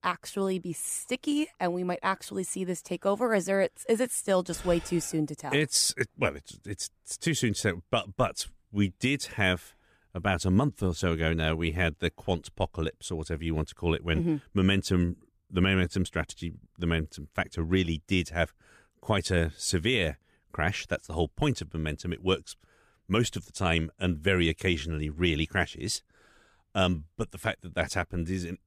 actually be sticky, and we might actually see this take over? Is, is it still just way too soon to tell? It's, it's well, it's it's too soon to say, but but we did have about a month or so ago. Now we had the Quant Apocalypse, or whatever you want to call it, when mm-hmm. momentum, the momentum strategy, the momentum factor really did have quite a severe crash. That's the whole point of momentum; it works most of the time, and very occasionally really crashes. Um, but the fact that that happened is an